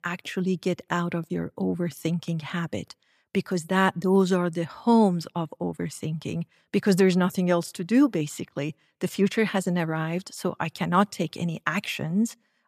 actually get out of your overthinking habit because that those are the homes of overthinking because there's nothing else to do basically the future has not arrived so i cannot take any actions